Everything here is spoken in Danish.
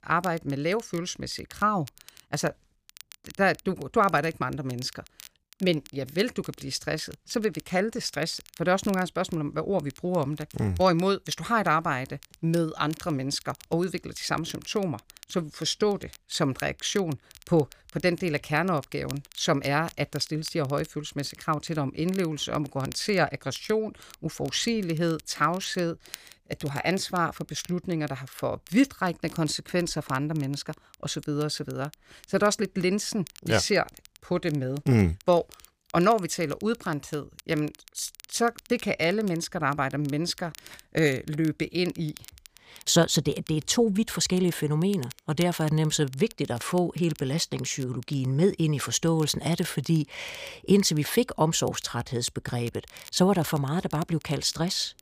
arbejde med lave følelsesmæssige krav, altså der, du, du arbejder ikke med andre mennesker. Men ja, vel du kan blive stresset, så vil vi kalde det stress. For der er også nogle gange et spørgsmål om, hvad ord vi bruger om det. Mm. Hvorimod, hvis du har et arbejde med andre mennesker og udvikler de samme symptomer, så vil vi forstå det som reaktion på, på den del af kerneopgaven, som er, at der stilles de høje følelsesmæssige krav til dig om indlevelse, om at kunne håndtere aggression, uforudsigelighed, tavshed at du har ansvar for beslutninger, der har for vidtrækkende konsekvenser for andre mennesker, og Så, videre, og så, videre. så det er også lidt linsen, vi ja. ser på det med. Mm. Hvor, og når vi taler udbrændthed, jamen, så det kan alle mennesker, der arbejder med mennesker, øh, løbe ind i. Så, så det, det, er to vidt forskellige fænomener, og derfor er det nemlig så vigtigt at få hele belastningspsykologien med ind i forståelsen af det, fordi indtil vi fik omsorgstræthedsbegrebet, så var der for meget, der bare blev kaldt stress.